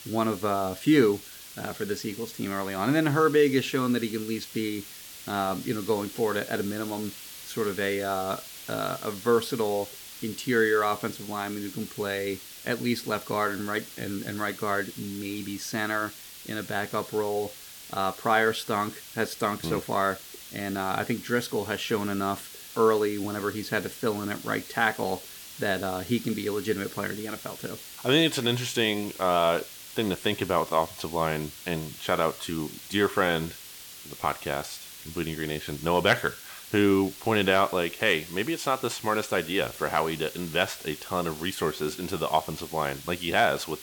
one of a few uh, for this Eagles team early on. And then Herbig has shown that he can at least be, um, you know, going forward at, at a minimum, sort of a uh, a versatile interior offensive lineman who can play at least left guard and right and, and right guard, maybe center in a backup role. Uh, Prior stunk, has stunk hmm. so far. And uh, I think Driscoll has shown enough early, whenever he's had to fill in at right tackle, that uh, he can be a legitimate player in the NFL, too. I think it's an interesting uh, thing to think about with the offensive line. And shout out to dear friend of the podcast, including Green Nation, Noah Becker, who pointed out, like, hey, maybe it's not the smartest idea for Howie to invest a ton of resources into the offensive line like he has